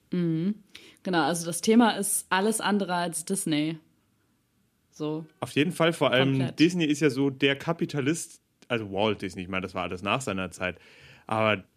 Mhm. Genau, also das Thema ist alles andere als Disney. So Auf jeden Fall, vor allem komplett. Disney ist ja so der Kapitalist, also Walt Disney, ich meine, das war alles nach seiner Zeit, aber